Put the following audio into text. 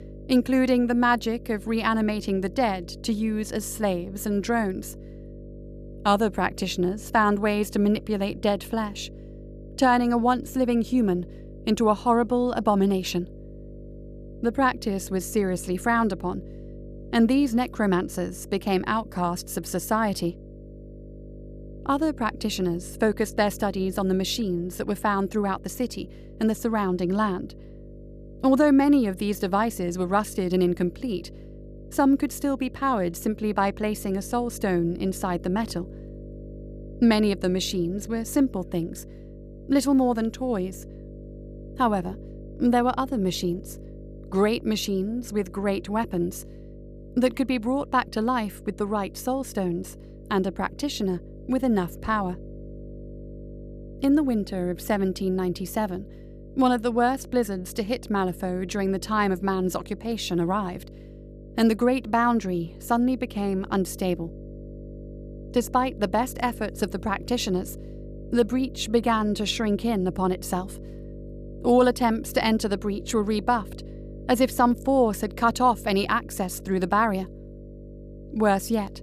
including the magic of reanimating the dead to use as slaves and drones. Other practitioners found ways to manipulate dead flesh, turning a once living human into a horrible abomination. The practice was seriously frowned upon, and these necromancers became outcasts of society. Other practitioners focused their studies on the machines that were found throughout the city and the surrounding land. Although many of these devices were rusted and incomplete, some could still be powered simply by placing a soul stone inside the metal. Many of the machines were simple things, little more than toys. However, there were other machines, great machines with great weapons, that could be brought back to life with the right soul stones, and a practitioner with enough power. In the winter of seventeen ninety seven, one of the worst blizzards to hit Malafo during the time of man's occupation arrived. And the great boundary suddenly became unstable. Despite the best efforts of the practitioners, the breach began to shrink in upon itself. All attempts to enter the breach were rebuffed, as if some force had cut off any access through the barrier. Worse yet,